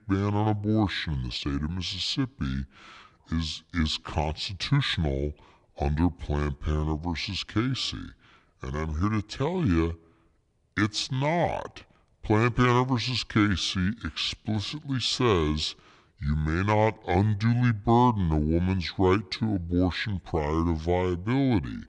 ban on abortion in the state of Mississippi, is is constitutional under Planned Parenthood versus Casey, and I'm here to tell you it's not. Planned Parenthood versus Casey explicitly says you may not unduly burden a woman's right to abortion prior to viability.